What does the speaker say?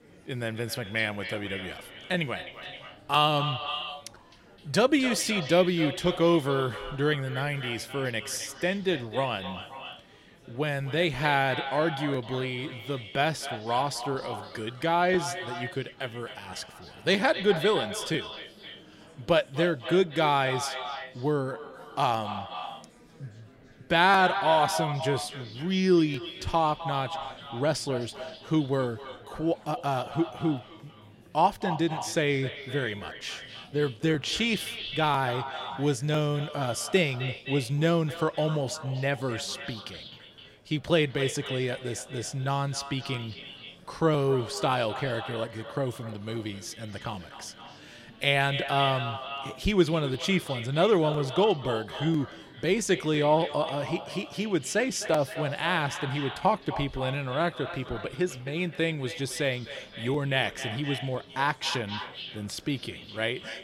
and then Vince McMahon with WWF. Anyway, um WCW took over during the 90s for an extended run when they had arguably the best roster of good guys that you could ever ask for. They had good villains too. But their good guys were um bad awesome just really top-notch wrestlers who were uh, who who often didn't say very much their their chief guy was known uh Sting was known for almost never speaking he played basically a, this this non-speaking crow style character like the crow from the movies and the comics and um he was one of the chief ones another one was goldberg who basically all uh, he, he, he would say stuff when asked and he would talk to people and interact with people but his main thing was just saying you're next and he was more action than speaking right